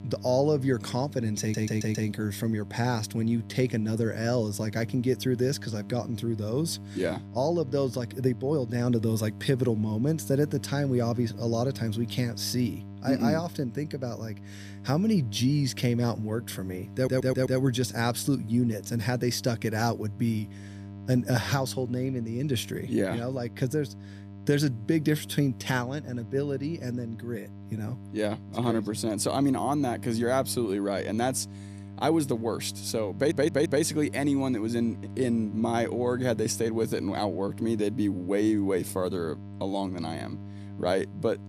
the, all of your confidence anchors from your past. When you take another L, is like I can get through this because I've gotten through those. Yeah, all of those like they boil down to those like pivotal moments that at the time we obviously a lot of times we can't see. Mm-hmm. I, I often think about like how many G's came out and worked for me that were just absolute units, and had they stuck it out, would be an, a household name in the industry. Yeah, you know, like because there's. There's a big difference between talent and ability and then grit, you know? Yeah, a hundred percent. So I mean on that, because you're absolutely right. And that's I was the worst. So basically anyone that was in in my org, had they stayed with it and outworked me, they'd be way, way further along than I am. Right. But